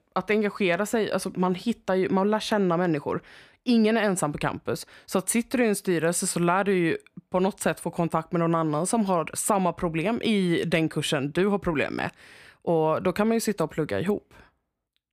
Att engagera sig, alltså man hittar ju, man lär känna människor. Ingen är ensam på campus. Så att sitter du i en styrelse, så lär du ju på något sätt få kontakt med någon annan, som har samma problem i den kursen du har problem med. Och då kan man ju sitta och plugga ihop.